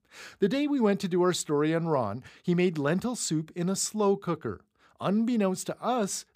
The day we went to do our story on Ron, he made lentil soup in a slow cooker. Unbeknownst to us,